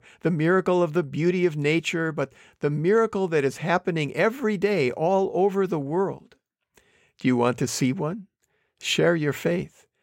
the miracle of the beauty of nature, but the miracle that is happening every day all over the world. Do you want to see one? Share your faith.